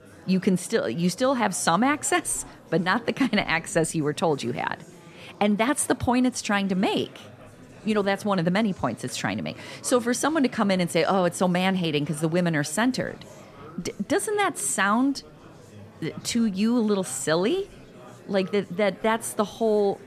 you can still, you still have some access, but not the kind of access you were told you had. And that's the point it's trying to make. You know, that's one of the many points it's trying to make. So for someone to come in and say, oh, it's so man hating because the women are centered, d- doesn't that sound to you a little silly? Like the, that, that's the whole,